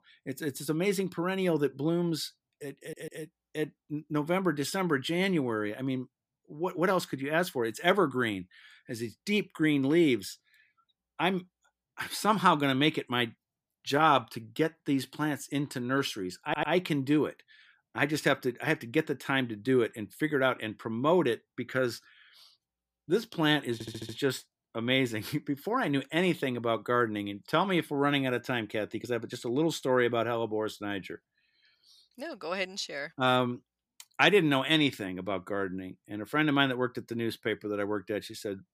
it's it's this amazing perennial that blooms at, at, at November december january I mean what what else could you ask for it's evergreen has these deep green leaves i'm i'm somehow gonna make it my job to get these plants into nurseries I can do it I just have to i have to get the time to do it and figure it out and promote it because this plant is just amazing before i knew anything about gardening and tell me if we're running out of time kathy because i have just a little story about helleborus niger no go ahead and share um, i didn't know anything about gardening and a friend of mine that worked at the newspaper that i worked at she said